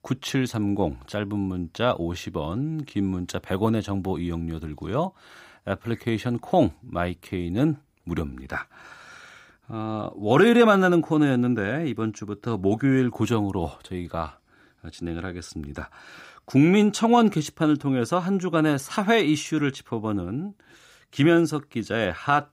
짧은 문자 50원, 긴 문자 1 0 0원의 정보 이용료 들고요. 애플리케이션 콩 마이케이는 무료입니다. 어, 월요일에 만나는 코너였는데 이번 주부터 목요일 고정으로 저희가 진행을 하겠습니다. 국민청원 게시판을 통해서 한 주간의 사회 이슈를 짚어보는 김연석 기자의